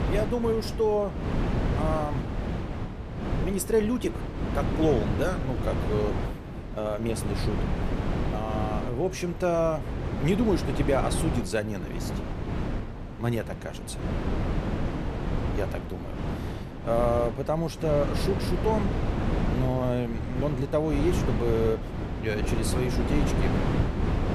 Я думаю, что... Министрель Лютик, как клоун, да, ну, как э, местный шут, э, в общем-то, не думаю, что тебя осудит за ненависть. Мне так кажется. Я так думаю. Э, потому что шут шутом, но он для того и есть, чтобы через свои шутеечки